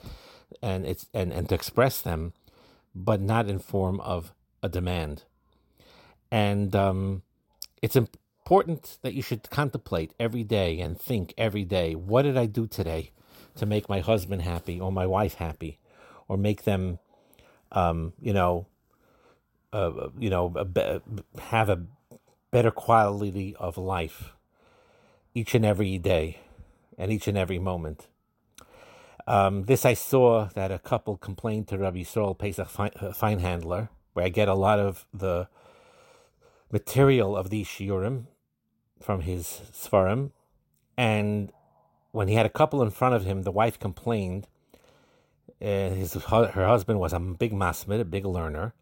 and it's and, and to express them but not in form of a demand and um, it's important that you should contemplate every day and think every day what did i do today to make my husband happy or my wife happy or make them um, you, know, uh, you know have a Better quality of life, each and every day, and each and every moment. Um, this I saw that a couple complained to Rabbi Sol Pesach fine, uh, fine handler where I get a lot of the material of these shiurim from his svarim. And when he had a couple in front of him, the wife complained. Uh, his her husband was a big masmid, a big learner.